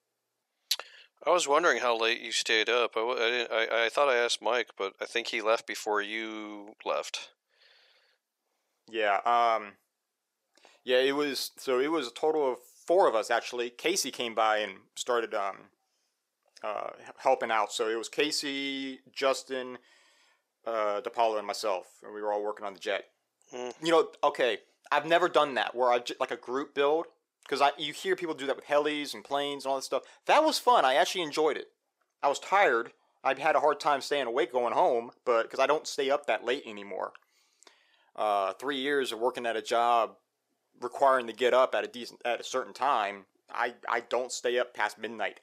I was wondering how late you stayed up. I, I, didn't, I, I thought I asked Mike, but I think he left before you left. Yeah. Um, yeah, it was so it was a total of four of us actually. Casey came by and started um, uh, helping out. So it was Casey, Justin, uh, DePaulo, and myself. And we were all working on the jet. Mm. You know, okay, I've never done that where I like a group build because i you hear people do that with helis and planes and all this stuff that was fun i actually enjoyed it i was tired i had a hard time staying awake going home but because i don't stay up that late anymore uh, three years of working at a job requiring to get up at a decent at a certain time i, I don't stay up past midnight